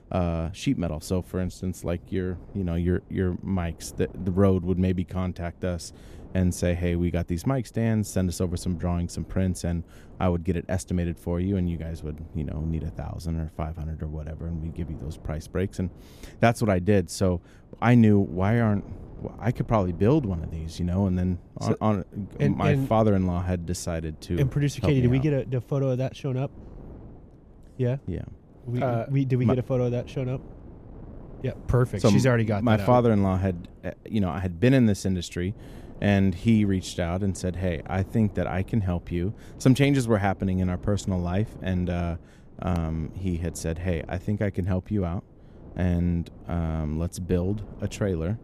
uh, sheet metal. So, for instance, like your, you know, your your mics. The the road would maybe contact us and say, hey, we got these mic stands. Send us over some drawings, some prints, and I would get it estimated for you. And you guys would, you know, need a thousand or five hundred or whatever, and we'd give you those price breaks. And that's what I did. So I knew why aren't well, I could probably build one of these, you know. And then on, so, on and, my and, father-in-law had decided to. And producer Katie, did we out. get a the photo of that shown up? Yeah. Yeah. We, uh, we did we my, get a photo of that showing up yeah perfect so she's already got m- my that my father-in-law had you know i had been in this industry and he reached out and said hey i think that i can help you some changes were happening in our personal life and uh, um, he had said hey i think i can help you out and um, let's build a trailer